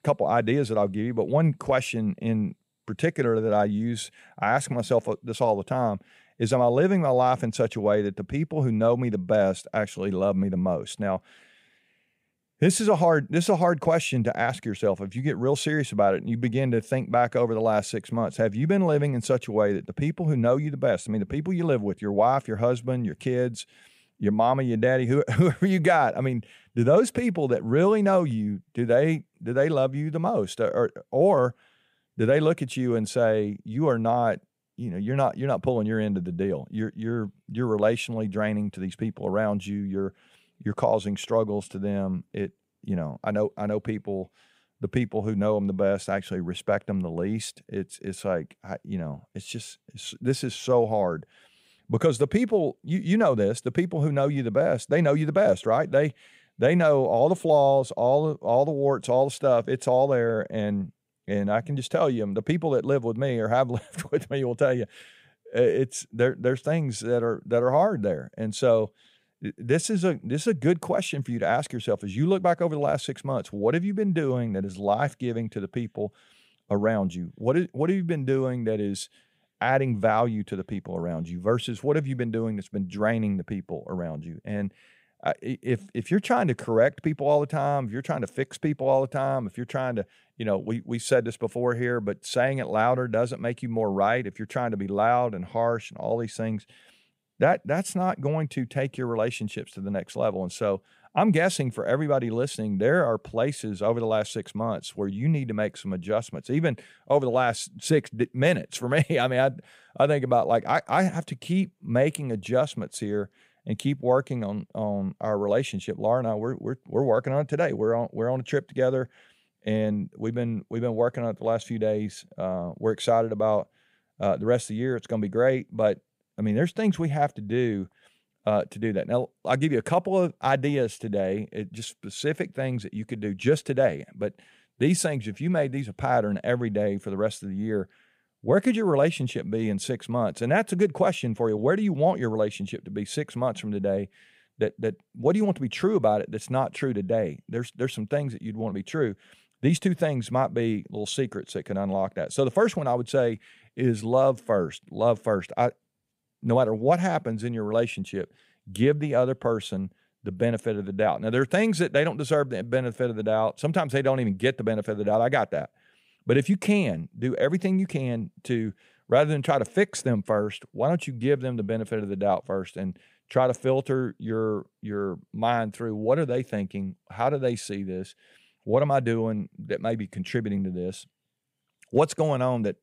a couple ideas that i'll give you but one question in particular that i use i ask myself this all the time is am I living my life in such a way that the people who know me the best actually love me the most? Now, this is a hard this is a hard question to ask yourself. If you get real serious about it and you begin to think back over the last six months, have you been living in such a way that the people who know you the best—I mean, the people you live with, your wife, your husband, your kids, your mama, your daddy, whoever who you got—I mean, do those people that really know you do they do they love you the most, or, or do they look at you and say you are not? You know, you're not you're not pulling your end of the deal. You're you're you're relationally draining to these people around you. You're you're causing struggles to them. It you know, I know I know people, the people who know them the best I actually respect them the least. It's it's like I you know, it's just it's, this is so hard because the people you you know this the people who know you the best they know you the best, right? They they know all the flaws, all the, all the warts, all the stuff. It's all there and. And I can just tell you, the people that live with me or have lived with me will tell you, it's there. There's things that are that are hard there. And so, this is a this is a good question for you to ask yourself as you look back over the last six months. What have you been doing that is life giving to the people around you? What is what have you been doing that is adding value to the people around you? Versus what have you been doing that's been draining the people around you? And I, if if you're trying to correct people all the time, if you're trying to fix people all the time, if you're trying to, you know, we we said this before here, but saying it louder doesn't make you more right. If you're trying to be loud and harsh and all these things, that that's not going to take your relationships to the next level. And so, I'm guessing for everybody listening, there are places over the last 6 months where you need to make some adjustments. Even over the last 6 minutes for me. I mean, I I think about like I I have to keep making adjustments here. And keep working on on our relationship, Laura and I. We're, we're we're working on it today. We're on we're on a trip together, and we've been we've been working on it the last few days. Uh, We're excited about uh, the rest of the year. It's going to be great. But I mean, there's things we have to do uh, to do that. Now, I'll give you a couple of ideas today. It, just specific things that you could do just today. But these things, if you made these a pattern every day for the rest of the year. Where could your relationship be in 6 months? And that's a good question for you. Where do you want your relationship to be 6 months from today that that what do you want to be true about it that's not true today? There's there's some things that you'd want to be true. These two things might be little secrets that can unlock that. So the first one I would say is love first. Love first. I no matter what happens in your relationship, give the other person the benefit of the doubt. Now there are things that they don't deserve the benefit of the doubt. Sometimes they don't even get the benefit of the doubt. I got that but if you can do everything you can to rather than try to fix them first why don't you give them the benefit of the doubt first and try to filter your your mind through what are they thinking how do they see this what am i doing that may be contributing to this what's going on that